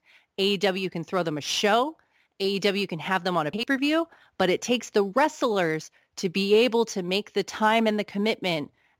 AEW can throw them a show, AEW can have them on a pay-per-view, but it takes the wrestlers to be able to make the time and the commitment